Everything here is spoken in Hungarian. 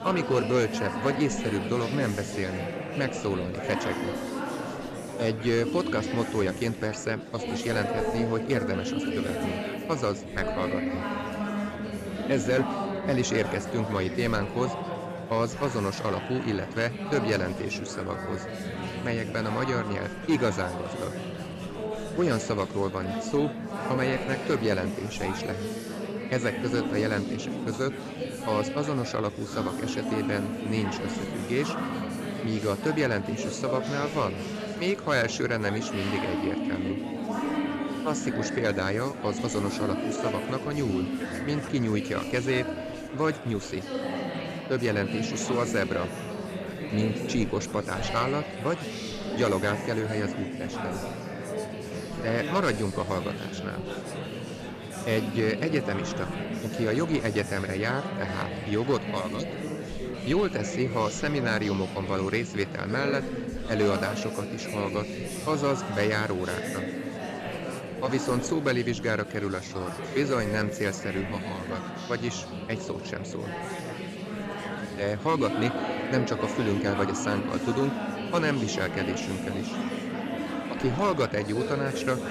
amikor bölcsebb vagy észszerűbb dolog nem beszélni, megszólalni, fecsegni. Egy podcast mottójaként persze azt is jelenthetné, hogy érdemes azt követni, azaz meghallgatni. Ezzel el is érkeztünk mai témánkhoz, az azonos alakú, illetve több jelentésű szavakhoz, melyekben a magyar nyelv igazán gazdag. Olyan szavakról van itt szó, amelyeknek több jelentése is lehet. Ezek között a jelentések között az azonos alakú szavak esetében nincs összefüggés, míg a több jelentésű szavaknál van, még ha elsőre nem is mindig egyértelmű. Klasszikus példája az azonos alakú szavaknak a nyúl, mint kinyújtja a kezét, vagy nyuszi. Több jelentésű szó a zebra, mint csíkos patás állat, vagy gyalogátkelőhely az úttestem de maradjunk a hallgatásnál. Egy egyetemista, aki a jogi egyetemre jár, tehát jogot hallgat, jól teszi, ha a szemináriumokon való részvétel mellett előadásokat is hallgat, azaz bejár órákra. Ha viszont szóbeli vizsgára kerül a sor, bizony nem célszerű, ha hallgat, vagyis egy szót sem szól. De hallgatni nem csak a fülünkkel vagy a szánkkal tudunk, hanem viselkedésünkkel is, aki hallgat egy jó tanácsra,